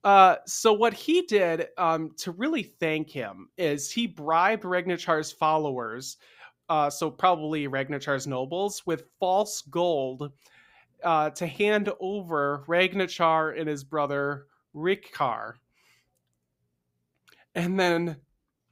uh, so what he did um to really thank him is he bribed ragnachar's followers, uh so probably Ragnachar's nobles, with false gold uh to hand over Ragnachar and his brother Rickkar, and then